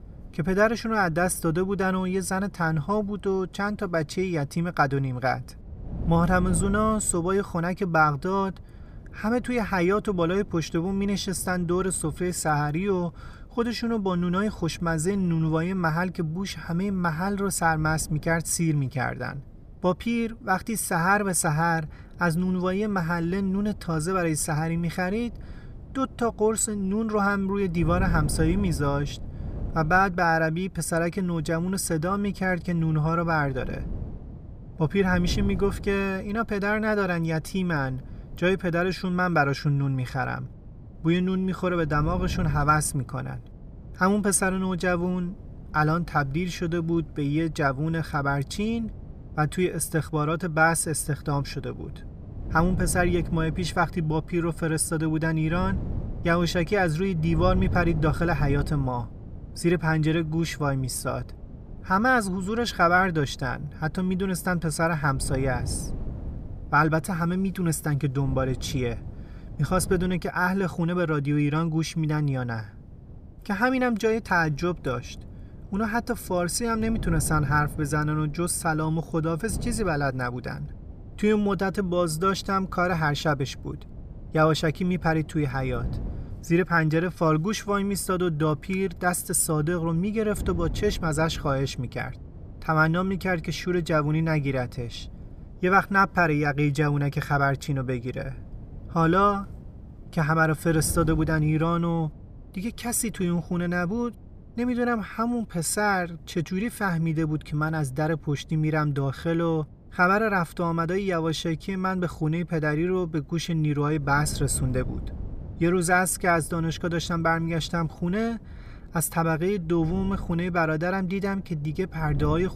که پدرشون رو از دست داده بودن و یه زن تنها بود و چند تا بچه یتیم قد و نیم مهرمزونا صبای خونک بغداد همه توی حیات و بالای پشتبون می نشستن دور سفره سحری و خودشون با نونای خوشمزه نونوای محل که بوش همه محل رو سرمس می کرد سیر می با پیر وقتی سحر و سحر از نونوای محله نون تازه برای سحری می خرید دو تا قرص نون رو هم روی دیوار همسایه می و بعد به عربی پسرک نوجمون رو صدا می کرد که نونها رو برداره. با پیر همیشه میگفت که اینا پدر ندارن یتیمن جای پدرشون من براشون نون میخرم بوی نون میخوره به دماغشون حوس میکنن همون پسر نوجوان الان تبدیل شده بود به یه جوون خبرچین و توی استخبارات بس استخدام شده بود همون پسر یک ماه پیش وقتی با پیر رو فرستاده بودن ایران یوشکی از روی دیوار میپرید داخل حیات ما زیر پنجره گوش وای میستاد همه از حضورش خبر داشتن حتی میدونستن پسر همسایه است و البته همه می دونستن که دنبال چیه میخواست بدونه که اهل خونه به رادیو ایران گوش میدن یا نه که همینم جای تعجب داشت اونا حتی فارسی هم نمیتونستن حرف بزنن و جز سلام و خدافز چیزی بلد نبودن توی اون مدت بازداشتم کار هر شبش بود یواشکی میپرید توی حیات زیر پنجره فارگوش وای میستاد و داپیر دست صادق رو میگرفت و با چشم ازش خواهش میکرد. تمنا میکرد که شور جوونی نگیرتش. یه وقت نپره یقی جوونه که خبرچینو بگیره. حالا که همه رو فرستاده بودن ایران و دیگه کسی توی اون خونه نبود نمیدونم همون پسر چجوری فهمیده بود که من از در پشتی میرم داخل و خبر رفت آمدای یواشکی من به خونه پدری رو به گوش نیروهای بس رسونده بود. یه روز از که از دانشگاه داشتم برمیگشتم خونه از طبقه دوم خونه برادرم دیدم که دیگه پرده های